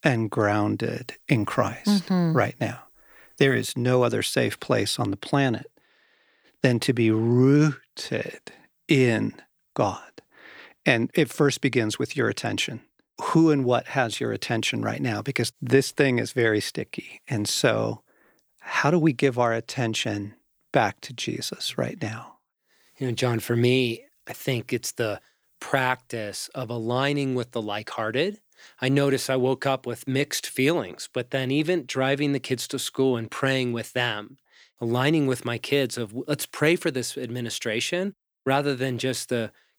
and grounded in Christ mm-hmm. right now. There is no other safe place on the planet than to be rooted in God. And it first begins with your attention. Who and what has your attention right now? Because this thing is very sticky. And so, how do we give our attention back to Jesus right now? You know, John, for me, I think it's the practice of aligning with the like-hearted i notice i woke up with mixed feelings but then even driving the kids to school and praying with them aligning with my kids of let's pray for this administration rather than just the